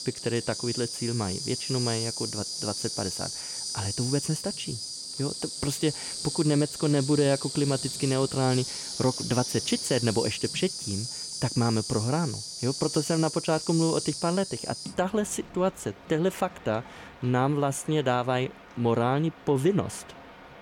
které takovýhle cíl mají. Většinou mají jako 2050, ale to vůbec nestačí. Jo, to prostě pokud Německo nebude jako klimaticky neutrální rok 2030 nebo ještě předtím, tak máme prohránu. Jo? Proto jsem na počátku mluvil o těch pár letech. A tahle situace, tahle fakta nám vlastně dávají morální povinnost.